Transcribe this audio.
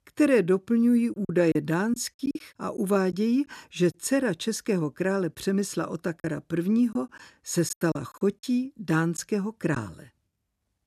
které doplňují údaje dánských a uvádějí, že dcera Českého krále Přemysla Otakara I. se stala chotí dánského krále.